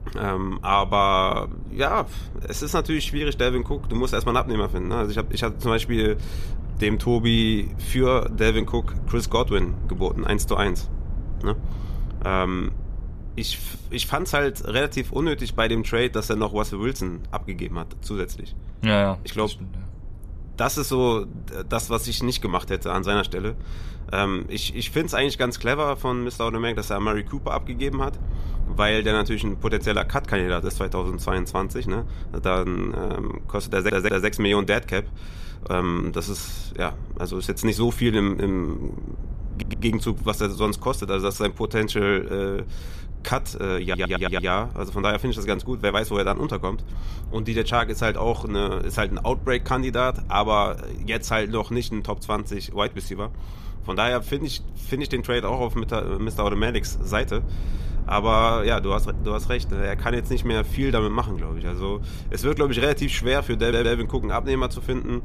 Ähm, aber ja, es ist natürlich schwierig, Delvin Cook, du musst erstmal einen Abnehmer finden, ne? also ich habe ich hab zum Beispiel dem Tobi für Delvin Cook Chris Godwin geboten, 1 zu 1 ich, ich fand es halt relativ unnötig bei dem Trade, dass er noch Russell Wilson abgegeben hat, zusätzlich ja, ja ich glaube ja. das ist so das, was ich nicht gemacht hätte an seiner Stelle ähm, ich, ich finde es eigentlich ganz clever von Mr. Odomäk dass er Mary Cooper abgegeben hat weil der natürlich ein potenzieller Cut-Kandidat ist 2022, ne? Dann ähm, kostet er 6 Millionen Deadcap. Ähm, das ist ja, also ist jetzt nicht so viel im, im Gegenzug, was er sonst kostet. Also das ist ein Potential äh, Cut. Äh, ja, also von daher finde ich das ganz gut. Wer weiß, wo er dann unterkommt. Und der Chark ist halt auch eine, ist halt ein Outbreak-Kandidat, aber jetzt halt noch nicht ein Top 20 Wide Receiver. Von daher finde ich, finde ich den Trade auch auf Mr. Automatics Seite. Aber ja, du hast du hast recht. Er kann jetzt nicht mehr viel damit machen, glaube ich. Also, es wird, glaube ich, relativ schwer, für Delvin Cook einen Abnehmer zu finden.